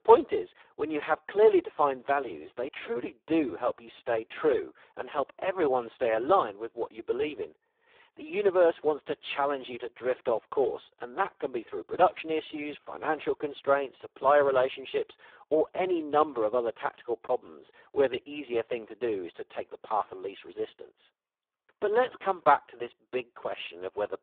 point is when you have clearly defined values they truly do help you stay true and help everyone stay aligned with what you believe in. The universe wants to challenge you to drift off course, and that can be through production issues, financial constraints, supplier relationships, or any number of other tactical problems where the easier thing to do is to take the path of least resistance. But let's come back to this big question of whether